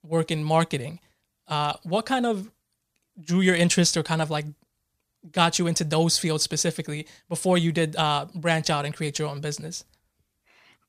work in marketing. Uh, what kind of drew your interest, or kind of like got you into those fields specifically before you did uh, branch out and create your own business?